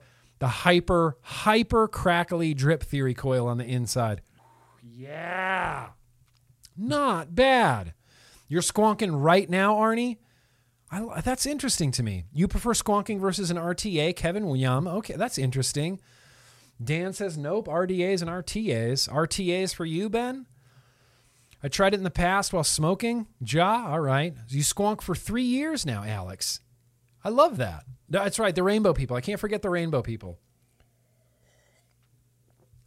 the hyper, hyper crackly drip theory coil on the inside. Yeah, not bad. You're squonking right now, Arnie. I, that's interesting to me. You prefer squonking versus an RTA, Kevin. Yum. Okay, that's interesting. Dan says, nope, RDAs and RTAs. RTAs for you, Ben. I tried it in the past while smoking. Ja, all right. You squonk for three years now, Alex. I love that. No, that's right the rainbow people i can't forget the rainbow people